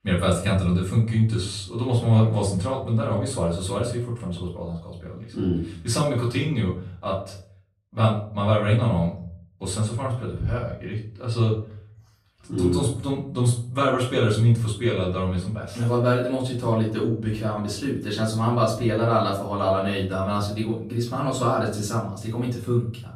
mer på vänsterkanten. Och det funkar ju inte, och då måste man vara centralt, men där har vi svaret, Suarez, svaret Suarez är ju fortfarande så pass bra att han ska spela. Liksom. Mm. Det är samma med Coutinho, att man, man värvar in honom och sen så får han spela på typ höger, alltså Mm. De, de, de, de värvar spelare som inte får spela där de är som bäst. Men Valverde måste ju ta lite obekväma beslut. Det känns som att han bara spelar alla för att hålla alla nöjda. Men alltså, går, Griezmann och det tillsammans, det kommer inte funka.